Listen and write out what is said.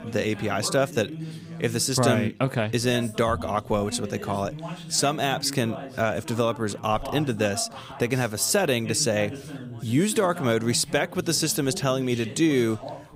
the API stuff that if the system right. okay. is in dark aqua, which is what they call it, some apps can, uh, if developers opt into this, they can have a setting to say. Use dark mode, respect what the system is telling me to do,